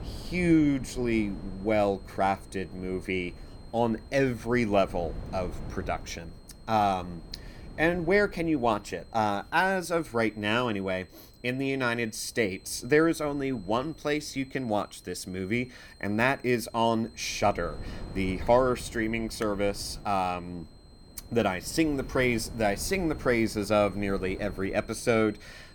hugely well crafted movie on every level of production. Um, and where can you watch it? Uh, as of right now, anyway, in the United States, there is only one place you can watch this movie, and that is on Shudder. The horror streaming service um, that I sing the praise that I sing the praises of nearly every episode.